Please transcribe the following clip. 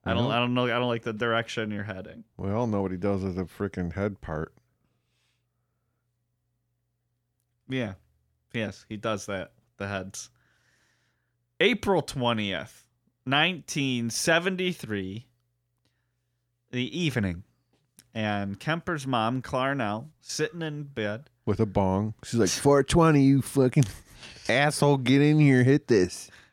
I don't. I don't know. I don't like the direction you're heading. We all know what he does with the freaking head part. Yeah. Yes, he does that. The heads, April 20th, 1973. The evening, and Kemper's mom, Clarnell, sitting in bed with a bong. She's like, 420, you fucking asshole. Get in here, hit this.